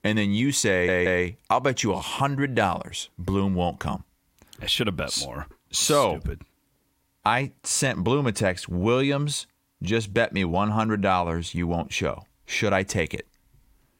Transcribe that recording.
and then you say I'll bet you a hundred dollars Bloom won't come I should have bet more so Stupid. I sent Bloom a text. Williams just bet me $100 you won't show. Should I take it?